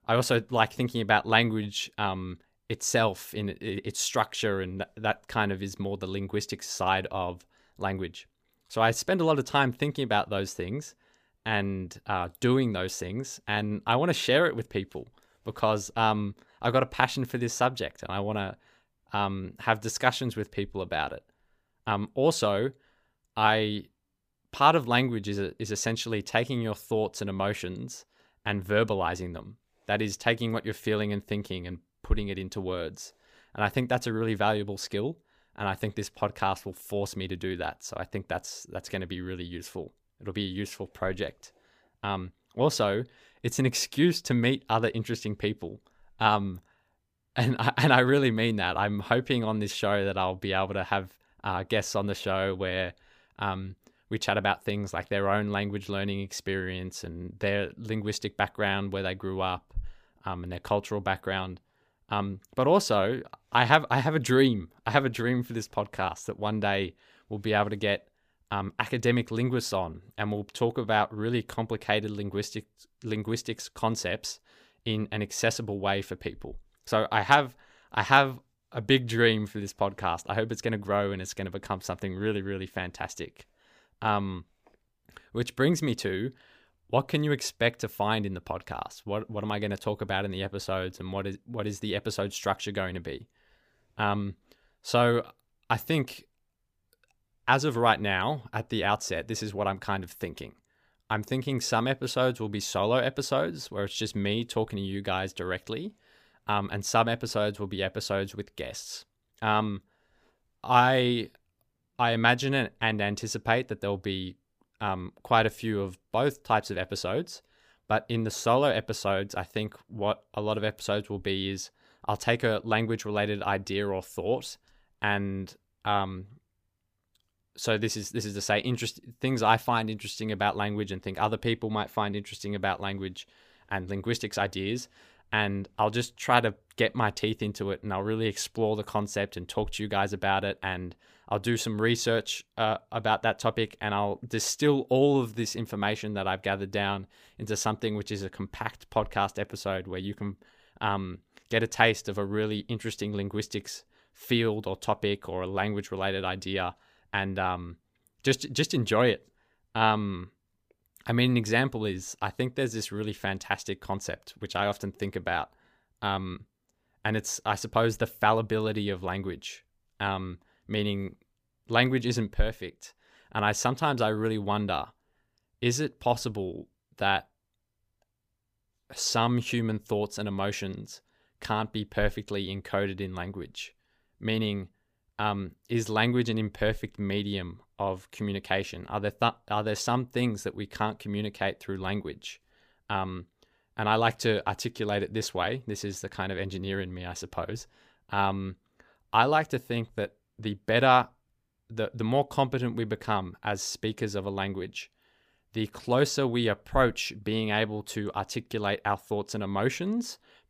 I also like thinking about language um, itself in its structure, and that kind of is more the linguistic side of language. So I spend a lot of time thinking about those things. And uh, doing those things, and I want to share it with people because um, I've got a passion for this subject, and I want to um, have discussions with people about it. Um, also, I part of language is is essentially taking your thoughts and emotions and verbalizing them. That is taking what you're feeling and thinking and putting it into words. And I think that's a really valuable skill. And I think this podcast will force me to do that. So I think that's that's going to be really useful. It'll be a useful project. Um, also, it's an excuse to meet other interesting people, um, and I, and I really mean that. I'm hoping on this show that I'll be able to have uh, guests on the show where um, we chat about things like their own language learning experience and their linguistic background, where they grew up, um, and their cultural background. Um, but also, I have I have a dream. I have a dream for this podcast that one day we'll be able to get. Um, academic linguists on, and we'll talk about really complicated linguistic linguistics concepts in an accessible way for people. So I have I have a big dream for this podcast. I hope it's going to grow and it's going to become something really, really fantastic. Um, which brings me to what can you expect to find in the podcast? What what am I going to talk about in the episodes, and what is what is the episode structure going to be? Um, so I think. As of right now, at the outset, this is what I'm kind of thinking. I'm thinking some episodes will be solo episodes where it's just me talking to you guys directly, um, and some episodes will be episodes with guests. Um, I I imagine and anticipate that there'll be um, quite a few of both types of episodes. But in the solo episodes, I think what a lot of episodes will be is I'll take a language-related idea or thought and um, so, this is, this is to say interest, things I find interesting about language and think other people might find interesting about language and linguistics ideas. And I'll just try to get my teeth into it and I'll really explore the concept and talk to you guys about it. And I'll do some research uh, about that topic and I'll distill all of this information that I've gathered down into something which is a compact podcast episode where you can um, get a taste of a really interesting linguistics field or topic or a language related idea. And um, just just enjoy it. Um, I mean, an example is I think there's this really fantastic concept which I often think about, um, and it's I suppose the fallibility of language, um, meaning language isn't perfect. And I sometimes I really wonder: is it possible that some human thoughts and emotions can't be perfectly encoded in language? Meaning. Um, is language an imperfect medium of communication? Are there, th- are there some things that we can't communicate through language? Um, and I like to articulate it this way. This is the kind of engineer in me, I suppose. Um, I like to think that the better, the, the more competent we become as speakers of a language, the closer we approach being able to articulate our thoughts and emotions